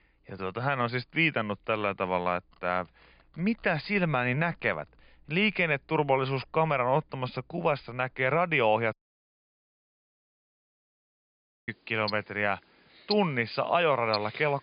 Ja tuota, hän on siis viitannut tällä tavalla, että mitä silmäni näkevät? Liikenneturvallisuuskameran ottamassa kuvassa näkee radioohjattavan 70 kilometriä tunnissa ajoradalla kello